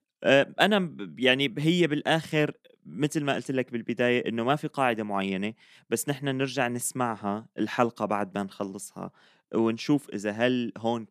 انا يعني هي بالاخر مثل ما قلت لك بالبدايه انه ما في قاعده معينه بس نحن نرجع نسمعها الحلقه بعد ما نخلصها ونشوف اذا هل هون